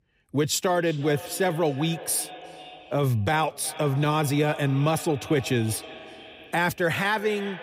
Which started with several weeks of bouts of nausea and muscle twitches after having